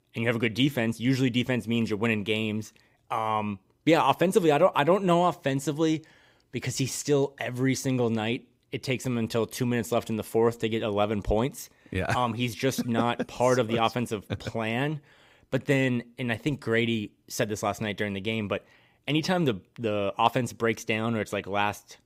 and you have a good defense, usually defense means you're winning games. Um yeah, offensively, I don't I don't know offensively because he's still every single night, it takes him until two minutes left in the fourth to get eleven points. Yeah. Um he's just not part of the offensive plan. But then, and I think Grady said this last night during the game. But anytime the the offense breaks down or it's like last